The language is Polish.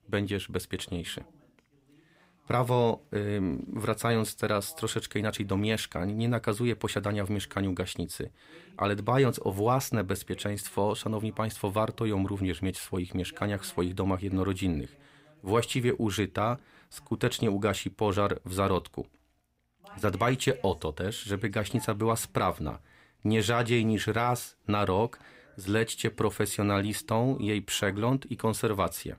będziesz bezpieczniejszy. Prawo, wracając teraz troszeczkę inaczej do mieszkań, nie nakazuje posiadania w mieszkaniu gaśnicy. Ale dbając o własne bezpieczeństwo, szanowni Państwo, warto ją również mieć w swoich mieszkaniach, w swoich domach jednorodzinnych. Właściwie użyta skutecznie ugasi pożar w zarodku. Zadbajcie o to też, żeby gaśnica była sprawna. Nie rzadziej niż raz na rok zlećcie profesjonalistą jej przegląd i konserwację.